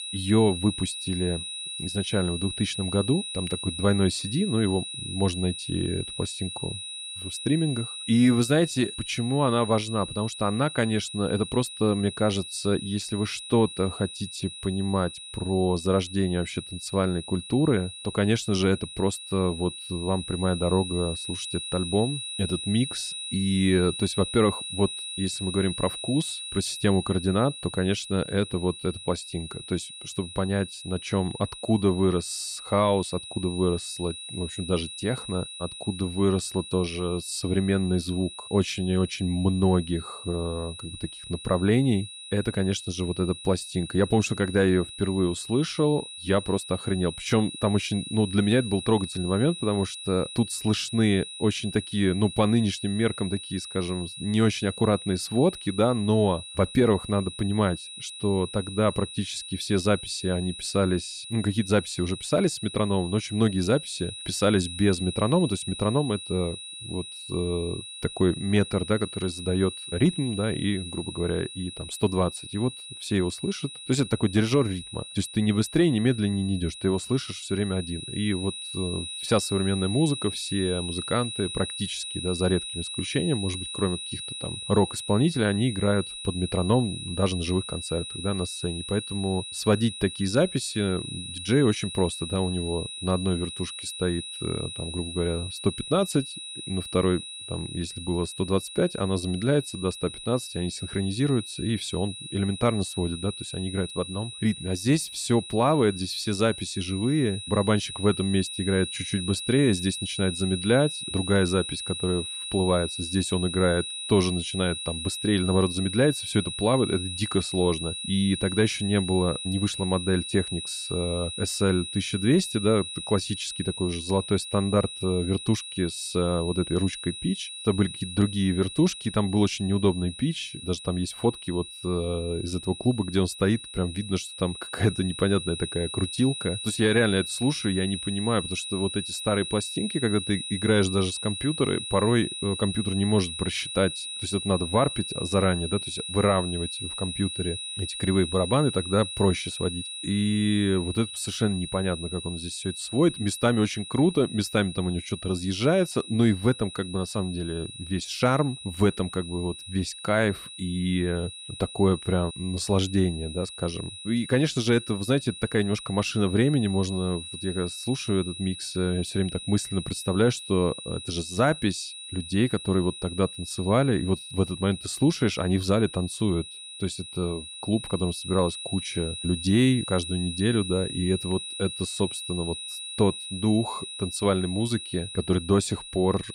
Ее выпустили изначально в 2000 году там такой двойной CD но ну его можно найти эту пластинку в стримингах и вы знаете почему она важна потому что она конечно это просто мне кажется если вы что-то хотите понимать про зарождение вообще танцевальной культуры то конечно же это просто вот вам прямая дорога слушать этот альбом этот микс. И, то есть, во-первых, вот если мы говорим про вкус, про систему координат, то, конечно, это вот эта пластинка. То есть, чтобы понять, на чем, откуда вырос хаос, откуда выросла, в общем, даже техно, откуда выросла тоже современный звук очень и очень многих, как бы, таких направлений это, конечно же, вот эта пластинка. Я помню, что когда я ее впервые услышал, я просто охренел. Причем там очень, ну, для меня это был трогательный момент, потому что тут слышны очень такие, ну, по нынешним меркам такие, скажем, не очень аккуратные сводки, да, но, во-первых, надо понимать, что тогда практически все записи, они писались, ну, какие-то записи уже писались с метрономом, но очень многие записи писались без метронома, то есть метроном — это вот э, такой метр, да, который задает ритм, да, и, грубо говоря, и там 120, и вот все его слышат. То есть это такой дирижер ритма. То есть ты не быстрее, ни медленнее не идешь, ты его слышишь все время один. И вот э, вся современная музыка, все музыканты практически, да, за редким исключением, может быть, кроме каких-то там рок-исполнителей, они играют под метроном даже на живых концертах, да, на сцене. Поэтому сводить такие записи диджей очень просто, да, у него на одной вертушке стоит, там, грубо говоря, 115, ну, второй. Там, если было 125, она замедляется до 115, они синхронизируются и все, он элементарно сводит, да, то есть они играют в одном ритме. А здесь все плавает, здесь все записи живые, барабанщик в этом месте играет чуть-чуть быстрее, здесь начинает замедлять, другая запись, которая вплывается, здесь он играет, тоже начинает там быстрее или наоборот замедляется, все это плавает, это дико сложно. И тогда еще не было, не вышла модель Technics SL 1200, да, это классический такой же золотой стандарт вертушки с вот этой ручкой P это были какие-то другие вертушки, там был очень неудобный пич, даже там есть фотки вот э, из этого клуба, где он стоит, прям видно, что там какая-то непонятная такая крутилка. То есть я реально это слушаю, я не понимаю, потому что вот эти старые пластинки, когда ты играешь даже с компьютеры, порой компьютер не может просчитать, то есть это надо варпить заранее, да, то есть выравнивать в компьютере эти кривые барабаны, тогда проще сводить. И вот это совершенно непонятно, как он здесь все это сводит. Местами очень круто, местами там у него что-то разъезжается, но и в этом как бы на самом деле весь шарм в этом как бы вот весь кайф и такое прям наслаждение да скажем и конечно же это вы знаете такая немножко машина времени можно вот я когда слушаю этот микс я все время так мысленно представляю что это же запись людей которые вот тогда танцевали и вот в этот момент ты слушаешь а они в зале танцуют то есть это клуб в котором собиралась куча людей каждую неделю да и это вот это собственно вот тот дух танцевальной музыки, который до сих пор